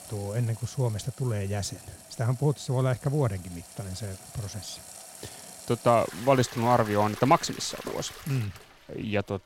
ennen kuin Suomesta tulee jäsen? Sitähän on puhuttu, se voi olla ehkä vuodenkin mittainen se prosessi. Tota, valistunut arvio on, että maksimissa vuosi. Mm. Ja